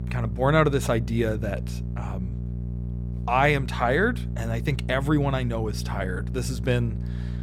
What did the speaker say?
kind of born out of this idea that um, I am tired and I think everyone I know is tired. This has been,